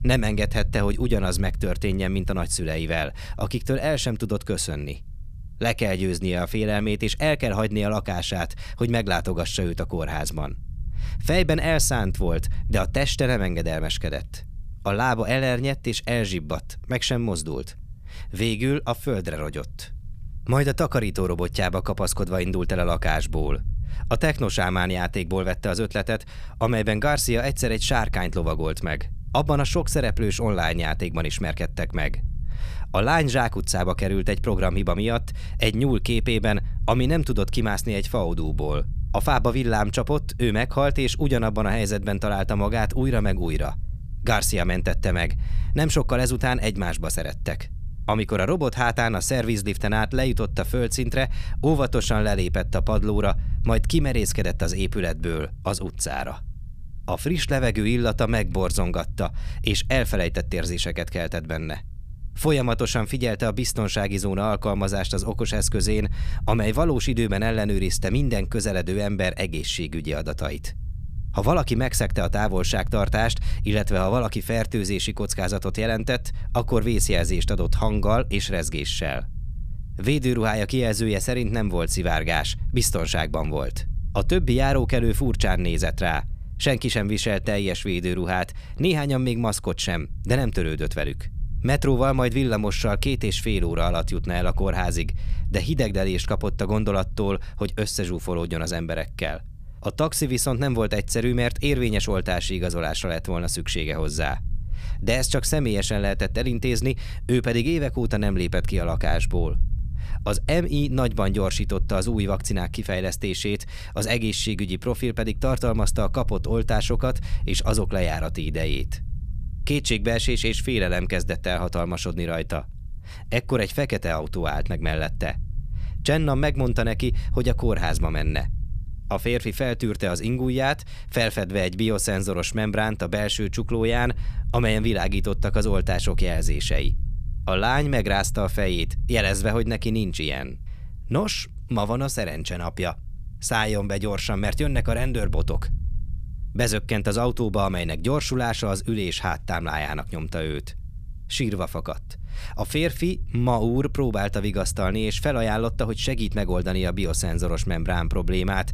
Nem engedhette, hogy ugyanaz megtörténjen, mint a nagyszüleivel, akiktől el sem tudott köszönni. Le kell győznie a félelmét, és el kell hagyni a lakását, hogy meglátogassa őt a kórházban. Fejben elszánt volt, de a teste nem engedelmeskedett. A lába elernyett és elzsibbadt, meg sem mozdult. Végül a földre rogyott. Majd a takarító robotjába kapaszkodva indult el a lakásból. A technosámán játékból vette az ötletet, amelyben Garcia egyszer egy sárkányt lovagolt meg. Abban a sok szereplős online játékban ismerkedtek meg. A lány Zsák utcába került egy programhiba miatt, egy nyúl képében, ami nem tudott kimászni egy faodúból. A fába villám csapott, ő meghalt, és ugyanabban a helyzetben találta magát újra meg újra. Garcia mentette meg. Nem sokkal ezután egymásba szerettek. Amikor a robot hátán a szervizliften át lejutott a földszintre, óvatosan lelépett a padlóra, majd kimerészkedett az épületből az utcára. A friss levegő illata megborzongatta, és elfelejtett érzéseket keltett benne. Folyamatosan figyelte a biztonsági zóna alkalmazást az okos eszközén, amely valós időben ellenőrizte minden közeledő ember egészségügyi adatait. Ha valaki megszegte a távolságtartást, illetve ha valaki fertőzési kockázatot jelentett, akkor vészjelzést adott hanggal és rezgéssel. Védőruhája kijelzője szerint nem volt szivárgás, biztonságban volt. A többi járókelő furcsán nézett rá. Senki sem visel teljes védőruhát, néhányan még maszkot sem, de nem törődött velük. Metróval majd villamossal két és fél óra alatt jutna el a kórházig, de hidegdelést kapott a gondolattól, hogy összezsúfolódjon az emberekkel. A taxi viszont nem volt egyszerű, mert érvényes oltási igazolásra lett volna szüksége hozzá. De ezt csak személyesen lehetett elintézni, ő pedig évek óta nem lépett ki a lakásból. Az MI nagyban gyorsította az új vakcinák kifejlesztését, az egészségügyi profil pedig tartalmazta a kapott oltásokat és azok lejárati idejét. Kétségbeesés és félelem kezdett el hatalmasodni rajta. Ekkor egy fekete autó állt meg mellette. Csenna megmondta neki, hogy a kórházba menne. A férfi feltűrte az ingulját, felfedve egy bioszenzoros membránt a belső csuklóján, amelyen világítottak az oltások jelzései. A lány megrázta a fejét, jelezve, hogy neki nincs ilyen. Nos, ma van a szerencsenapja. Száljon be gyorsan, mert jönnek a rendőrbotok. Bezökkent az autóba, amelynek gyorsulása az ülés háttámlájának nyomta őt. Sírva fakadt. A férfi, úr próbálta vigasztalni, és felajánlotta, hogy segít megoldani a bioszenzoros membrán problémát,